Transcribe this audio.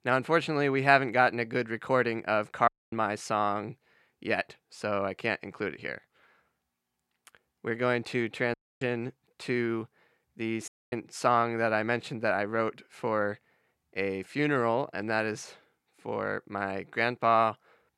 Now, unfortunately, we haven't gotten a good recording of Carl and my song yet, so I can't include it here. We're going to transition to the second song that I mentioned that I wrote for a funeral, and that is for my grandpa,